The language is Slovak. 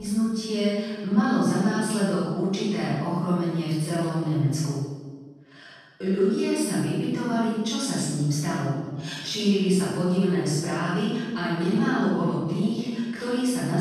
malo za následok určité ochromenie v celom Nemecku. Ľudia sa vypytovali, čo sa s ním stalo. Šírili sa podivné správy a nemálo bolo tých, ktorí sa